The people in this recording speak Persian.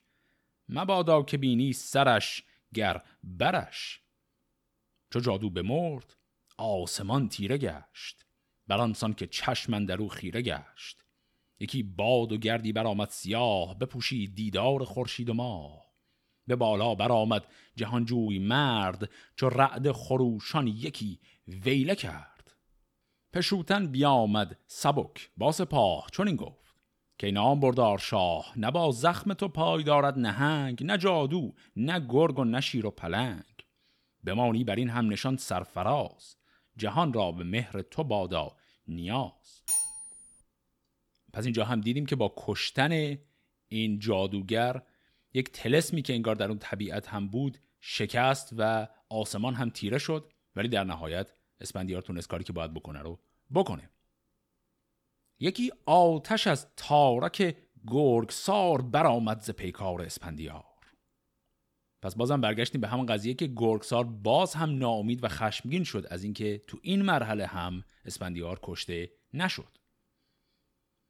مبادا که بینی سرش گر برش چو جادو مرد آسمان تیره گشت بر آنسان که چشمن در او خیره گشت یکی باد و گردی برآمد سیاه بپوشی دیدار خورشید و ما به بالا برآمد جهانجوی مرد چو رعد خروشان یکی ویله کرد پشوتن بیامد سبک با سپاه چونین گفت که نام بردار شاه نبا زخم تو پای دارد نهنگ نه, نه جادو نه گرگ و نه شیر و پلنگ بمانی بر این هم نشان سرفراز جهان را به مهر تو بادا نیاز پس اینجا هم دیدیم که با کشتن این جادوگر یک تلسمی که انگار در اون طبیعت هم بود شکست و آسمان هم تیره شد ولی در نهایت اسپندیار تونست کاری که باید بکنه رو بکنه یکی آتش از تارک گرگسار برآمد ز پیکار اسپندیار پس بازم برگشتیم به همون قضیه که گرگسار باز هم ناامید و خشمگین شد از اینکه تو این مرحله هم اسپندیار کشته نشد.